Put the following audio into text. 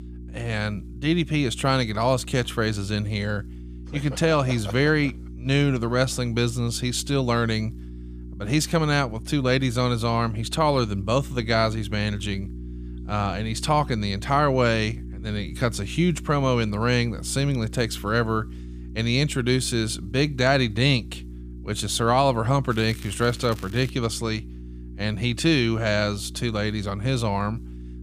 and ddp is trying to get all his catchphrases in here you can tell he's very New to the wrestling business. He's still learning, but he's coming out with two ladies on his arm. He's taller than both of the guys he's managing, uh, and he's talking the entire way. And then he cuts a huge promo in the ring that seemingly takes forever. And he introduces Big Daddy Dink, which is Sir Oliver Humperdink, who's dressed up ridiculously. And he too has two ladies on his arm.